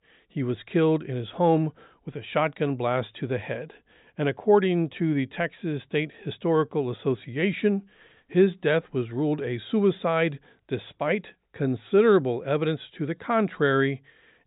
He was killed in his home with a shotgun blast to the head. And according to the Texas State Historical Association, his death was ruled a suicide despite considerable evidence to the contrary.